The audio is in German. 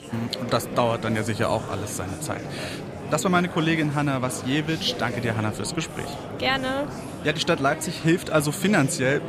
Und das dauert dann ja sicher auch alles seine Zeit. Das war meine Kollegin Hanna Wasjewitsch. Danke dir, Hanna, fürs Gespräch. Gerne. Ja, die Stadt Leipzig hilft also finanziell.